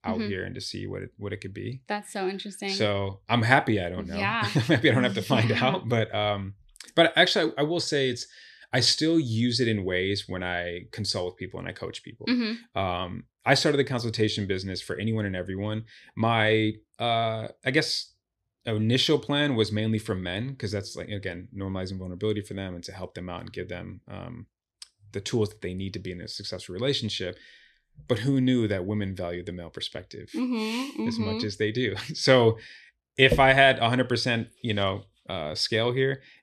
out mm-hmm. here and to see what it, what it could be that's so interesting so i'm happy i don't know yeah. maybe i don't have to find yeah. out but um but actually i, I will say it's i still use it in ways when i consult with people and i coach people mm-hmm. um, i started the consultation business for anyone and everyone my uh, i guess initial plan was mainly for men because that's like again normalizing vulnerability for them and to help them out and give them um, the tools that they need to be in a successful relationship but who knew that women value the male perspective mm-hmm. Mm-hmm. as much as they do so if i had a 100% you know uh, scale here